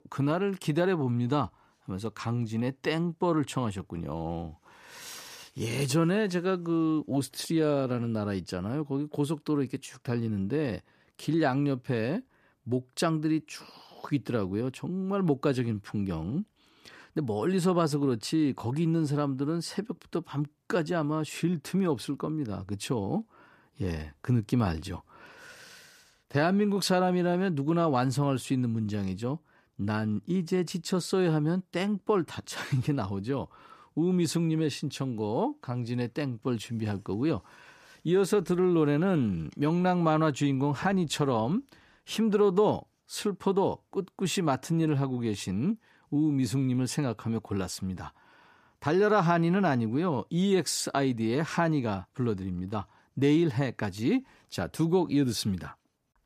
그 날을 기다려 봅니다. 하면서 강진의 땡벌을 청하셨군요. 예전에 제가 그 오스트리아라는 나라 있잖아요. 거기 고속도로 이렇게 쭉 달리는데 길 양옆에 목장들이 쭉 있더라고요. 정말 목가적인 풍경. 근데 멀리서 봐서 그렇지 거기 있는 사람들은 새벽부터 밤까지 아마 쉴 틈이 없을 겁니다. 그렇죠? 예, 그 느낌 알죠? 대한민국 사람이라면 누구나 완성할 수 있는 문장이죠. 난 이제 지쳤어요 하면 땡벌 다차는게 나오죠. 우미숙님의 신청고 강진의 땡벌 준비할 거고요. 이어서 들을 노래는 명랑 만화 주인공 한이처럼. 힘들어도 슬퍼도 꿋꿋이 맡은 일을 하고 계신 우미숙님을 생각하며 골랐습니다. 달려라 한이는 아니고요. EXID의 한이가 불러드립니다. 내일 해까지. 자, 두곡 이어듣습니다.